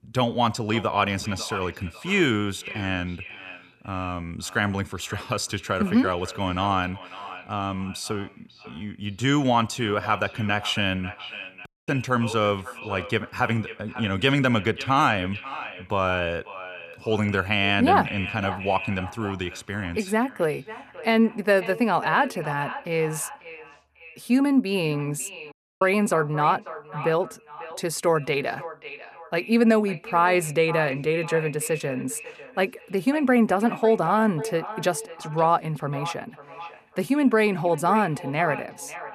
don't want to leave the audience necessarily confused and um, scrambling for straws to try to mm-hmm. figure out what's going on. Um, so you, you do want to have that connection, both in terms of like give, having you know giving them a good time, but holding their hand yeah. and, and kind of walking them through the experience. Exactly. And the, the thing I'll add to that is human beings, brains are not built to store data. Like, even though we prize data and data driven decisions, like the human brain doesn't hold on to just raw information. The human brain holds on to narratives.